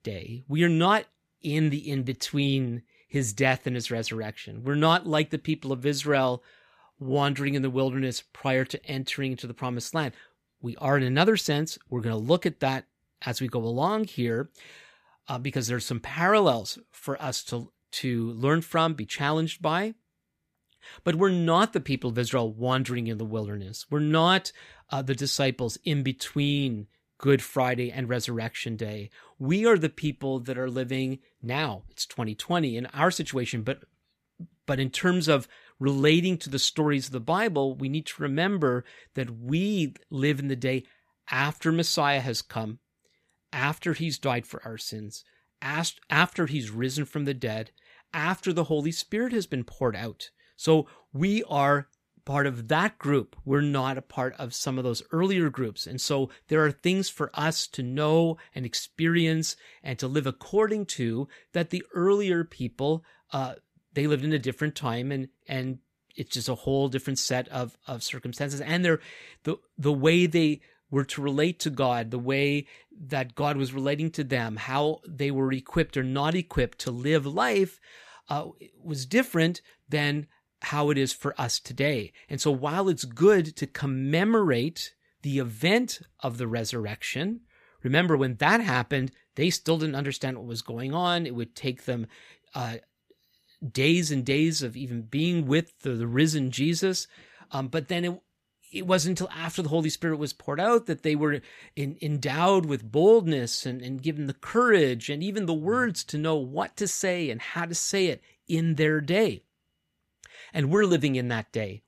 day. We are not in the in between his death and his resurrection. We're not like the people of Israel wandering in the wilderness prior to entering into the promised land. We are, in another sense, we're going to look at that as we go along here, uh, because there's some parallels for us to to learn from, be challenged by. But we're not the people of Israel wandering in the wilderness. We're not uh, the disciples in between Good Friday and Resurrection Day. We are the people that are living now. It's 2020 in our situation. But, but in terms of relating to the stories of the Bible, we need to remember that we live in the day after Messiah has come, after He's died for our sins, after He's risen from the dead, after the Holy Spirit has been poured out so we are part of that group. we're not a part of some of those earlier groups. and so there are things for us to know and experience and to live according to that the earlier people, uh, they lived in a different time. and and it's just a whole different set of, of circumstances. and the, the way they were to relate to god, the way that god was relating to them, how they were equipped or not equipped to live life uh, was different than how it is for us today and so while it's good to commemorate the event of the resurrection, remember when that happened they still didn't understand what was going on. It would take them uh, days and days of even being with the, the risen Jesus um, but then it it wasn't until after the Holy Spirit was poured out that they were in, endowed with boldness and, and given the courage and even the words to know what to say and how to say it in their day and we're living in that day